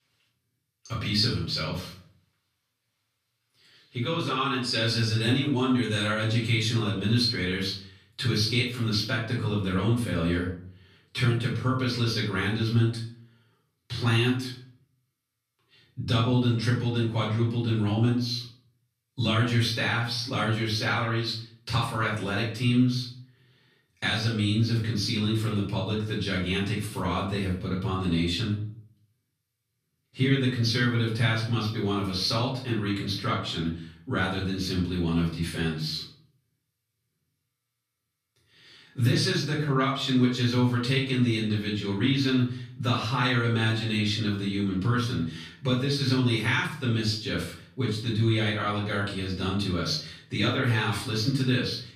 a piece of himself. He goes on and says, is it any wonder that our educational administrators to escape from the spectacle of their own failure turn to purposeless aggrandizement, plant Doubled and tripled and quadrupled enrollments, larger staffs, larger salaries, tougher athletic teams, as a means of concealing from the public the gigantic fraud they have put upon the nation. Here, the conservative task must be one of assault and reconstruction rather than simply one of defense. This is the corruption which has overtaken the individual reason, the higher imagination of the human person. But this is only half the mischief which the Deweyite oligarchy has done to us. The other half, listen to this,